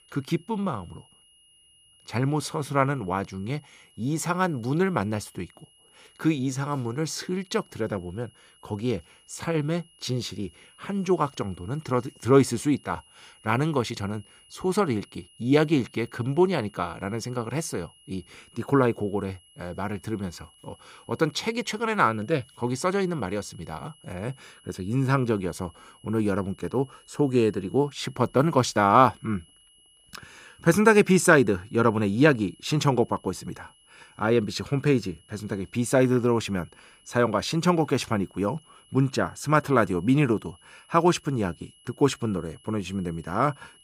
그 기쁜 마음으로 잘못 서술하는 와중에 이상한 문을 만날 수도 있고 그 이상한 문을 슬쩍 들여다보면 거기에 삶의 진실이 한 조각 정도는 들어, 들어 있을 수 있다라는 것이 저는 소설 읽기 이야기 읽기 근본이 아닐까라는 생각을 했어요. 이 니콜라이 고골의 말을 들으면서 어떤 책이 최근에 나왔는데 거기 써져 있는 말이었습니다. 그래서 인상적이어서 오늘 여러분께도 소개해드리고 싶었던 것이다. 음. 배승덕의 비사이드 여러분의 이야기 신청곡 받고 있습니다. IMBC 홈페이지 배선탁의 비 사이드 들어오시면 사용과 신청곡 게시판 이 있고요 문자 스마트 라디오 미니로도 하고 싶은 이야기 듣고 싶은 노래 보내주시면 됩니다